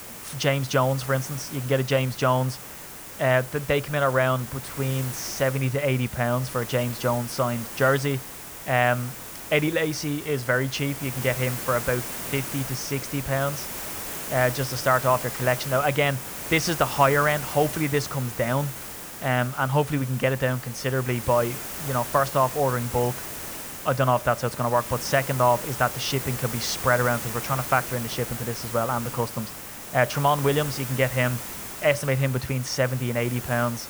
uh, James Jones for instance you can get a James Jones uh they come in around between 70 to 80 pounds for a James Jones signed jersey um Eddie Lacey is very cheap you can get him for about 50 to 60 pounds uh, just to start off your collection. Now, again, this is the higher end. Hopefully, this comes down. Um, and hopefully, we can get it down considerably by, you know, first off ordering bulk. I don't know if that's how it's going to work. But second off is that the shipping can be spread around because we're trying to factor in the shipping into this as well and the customs. Uh, Tremont Williams, you can get him. Estimate him between 70 and 80 pounds.